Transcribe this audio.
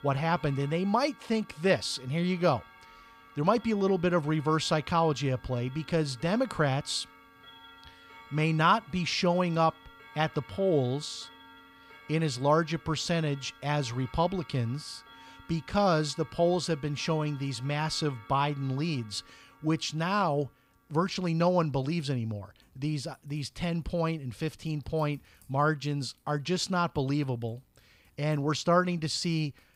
what happened, and they might think this. And here you go. There might be a little bit of reverse psychology at play because Democrats may not be showing up at the polls in as large a percentage as Republicans because the polls have been showing these massive Biden leads which now virtually no one believes anymore. These these 10-point and 15-point margins are just not believable and we're starting to see